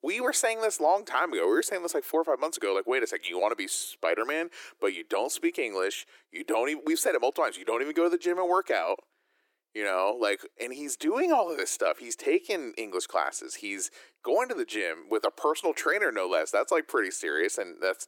We were saying this long time ago. We were saying this like four or five months ago. Like, wait a second, you want to be Spider Man, but you don't speak English. You don't even we've said it multiple times. You don't even go to the gym and workout. You know, like, and he's doing all of this stuff. He's taking English classes. He's going to the gym with a personal trainer, no less. That's like pretty serious. And that's,